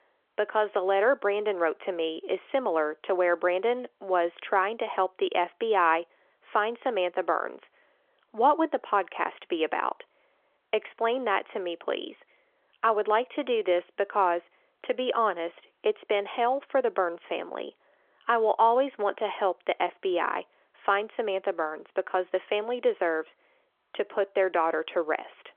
Because the letter Brandon wrote to me is similar to where Brandon was trying to help the FBI find Samantha Burns. What would the podcast be about? Explain that to me, please. I would like to do this because, to be honest, it's been hell for the Burns family. I will always want to help the FBI find Samantha Burns because the family deserves to put their daughter to rest.